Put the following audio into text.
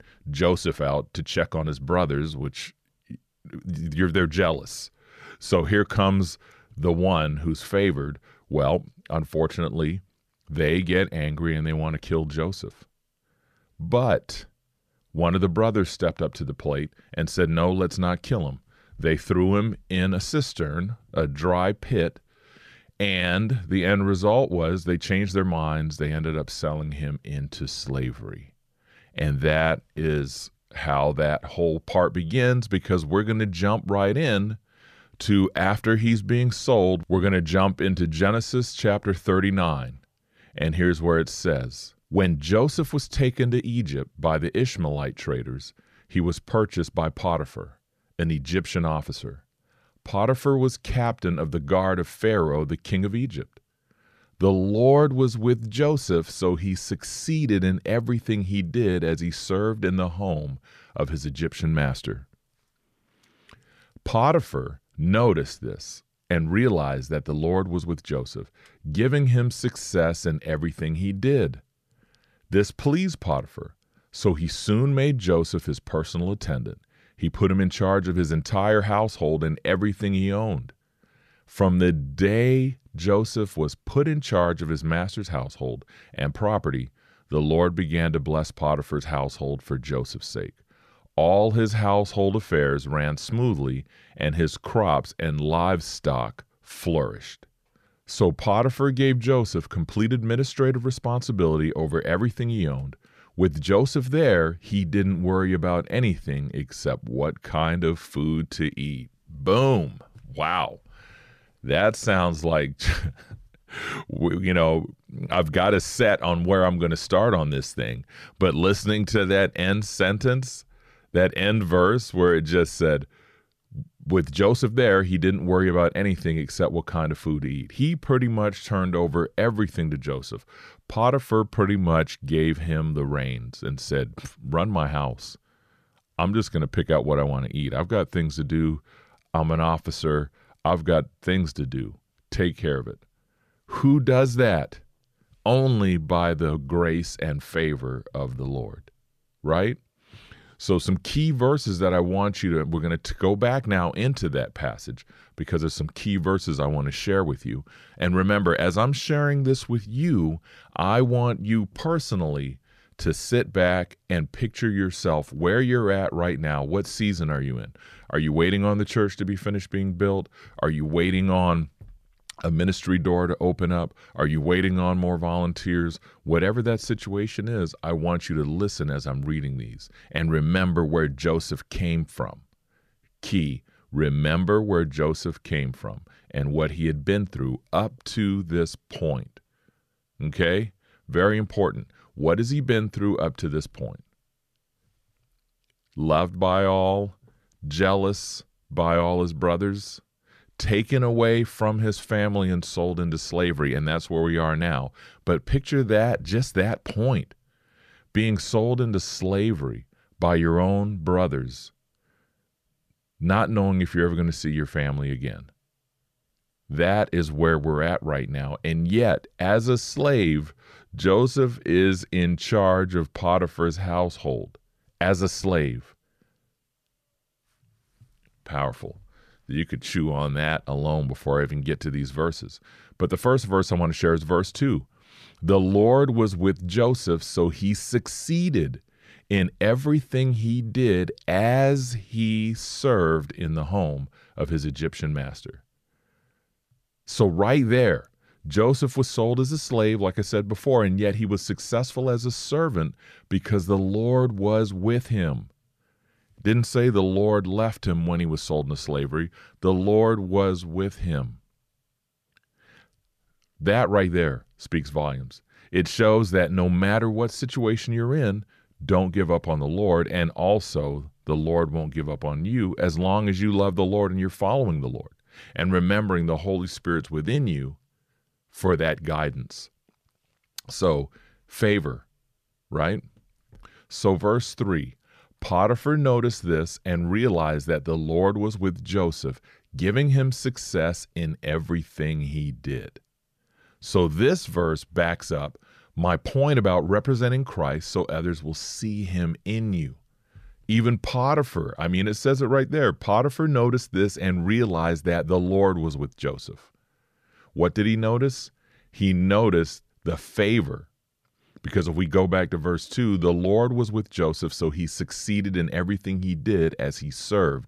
Joseph out to check on his brothers, which you're, they're jealous. So here comes the one who's favored. Well, unfortunately, they get angry and they want to kill Joseph. But one of the brothers stepped up to the plate and said, No, let's not kill him. They threw him in a cistern, a dry pit. And the end result was they changed their minds. They ended up selling him into slavery. And that is how that whole part begins because we're going to jump right in to after he's being sold, we're going to jump into Genesis chapter 39. And here's where it says When Joseph was taken to Egypt by the Ishmaelite traders, he was purchased by Potiphar, an Egyptian officer. Potiphar was captain of the guard of Pharaoh, the king of Egypt. The Lord was with Joseph, so he succeeded in everything he did as he served in the home of his Egyptian master. Potiphar noticed this and realized that the lord was with joseph giving him success in everything he did this pleased potiphar so he soon made joseph his personal attendant he put him in charge of his entire household and everything he owned. from the day joseph was put in charge of his master's household and property the lord began to bless potiphar's household for joseph's sake. All his household affairs ran smoothly and his crops and livestock flourished. So Potiphar gave Joseph complete administrative responsibility over everything he owned. With Joseph there, he didn't worry about anything except what kind of food to eat. Boom! Wow. That sounds like, you know, I've got a set on where I'm going to start on this thing. But listening to that end sentence. That end verse where it just said, with Joseph there, he didn't worry about anything except what kind of food to eat. He pretty much turned over everything to Joseph. Potiphar pretty much gave him the reins and said, run my house. I'm just going to pick out what I want to eat. I've got things to do. I'm an officer. I've got things to do. Take care of it. Who does that? Only by the grace and favor of the Lord, right? So, some key verses that I want you to, we're going to go back now into that passage because there's some key verses I want to share with you. And remember, as I'm sharing this with you, I want you personally to sit back and picture yourself where you're at right now. What season are you in? Are you waiting on the church to be finished being built? Are you waiting on. A ministry door to open up? Are you waiting on more volunteers? Whatever that situation is, I want you to listen as I'm reading these and remember where Joseph came from. Key, remember where Joseph came from and what he had been through up to this point. Okay? Very important. What has he been through up to this point? Loved by all, jealous by all his brothers. Taken away from his family and sold into slavery, and that's where we are now. But picture that just that point being sold into slavery by your own brothers, not knowing if you're ever going to see your family again. That is where we're at right now. And yet, as a slave, Joseph is in charge of Potiphar's household as a slave. Powerful. You could chew on that alone before I even get to these verses. But the first verse I want to share is verse 2. The Lord was with Joseph, so he succeeded in everything he did as he served in the home of his Egyptian master. So, right there, Joseph was sold as a slave, like I said before, and yet he was successful as a servant because the Lord was with him. Didn't say the Lord left him when he was sold into slavery. The Lord was with him. That right there speaks volumes. It shows that no matter what situation you're in, don't give up on the Lord. And also, the Lord won't give up on you as long as you love the Lord and you're following the Lord and remembering the Holy Spirit's within you for that guidance. So, favor, right? So, verse 3. Potiphar noticed this and realized that the Lord was with Joseph, giving him success in everything he did. So this verse backs up my point about representing Christ so others will see him in you. Even Potiphar, I mean it says it right there, Potiphar noticed this and realized that the Lord was with Joseph. What did he notice? He noticed the favor because if we go back to verse 2, the Lord was with Joseph, so he succeeded in everything he did as he